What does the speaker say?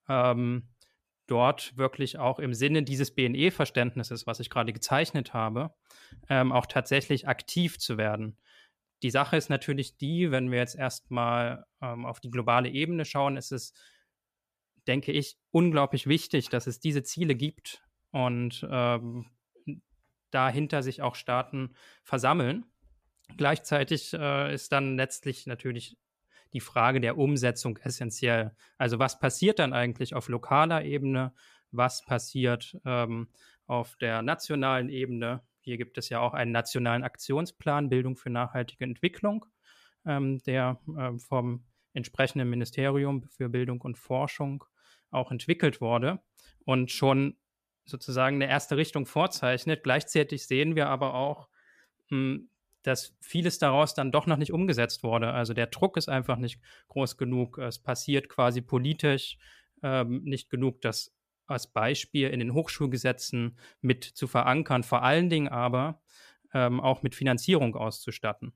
Ähm, dort wirklich auch im Sinne dieses BNE-Verständnisses, was ich gerade gezeichnet habe, ähm, auch tatsächlich aktiv zu werden. Die Sache ist natürlich die, wenn wir jetzt erstmal ähm, auf die globale Ebene schauen, ist es, denke ich, unglaublich wichtig, dass es diese Ziele gibt und ähm, dahinter sich auch Staaten versammeln. Gleichzeitig äh, ist dann letztlich natürlich die Frage der Umsetzung essentiell. Also was passiert dann eigentlich auf lokaler Ebene, was passiert ähm, auf der nationalen Ebene? Hier gibt es ja auch einen nationalen Aktionsplan Bildung für nachhaltige Entwicklung, ähm, der ähm, vom entsprechenden Ministerium für Bildung und Forschung auch entwickelt wurde und schon sozusagen eine erste Richtung vorzeichnet. Gleichzeitig sehen wir aber auch, m- dass vieles daraus dann doch noch nicht umgesetzt wurde. Also der Druck ist einfach nicht groß genug. Es passiert quasi politisch ähm, nicht genug, das als Beispiel in den Hochschulgesetzen mit zu verankern, vor allen Dingen aber ähm, auch mit Finanzierung auszustatten.